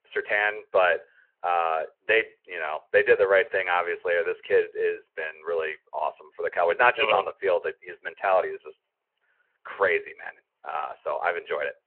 Sertan, but uh they you know they did the right thing, obviously. This kid has been really awesome for the Cowboys, not just mm-hmm. on the field that his mentality is just crazy man uh so i've enjoyed it